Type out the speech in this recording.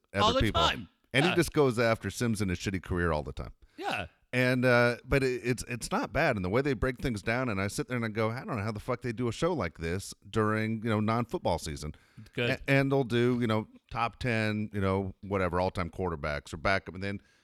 other All the people. Time. Yeah. And he just goes after Sims in his shitty career all the time. Yeah. And uh, but it, it's it's not bad. And the way they break things down, and I sit there and I go, I don't know how the fuck they do a show like this during you know non football season. Good. A- and they'll do you know top ten you know whatever all time quarterbacks or backup, and then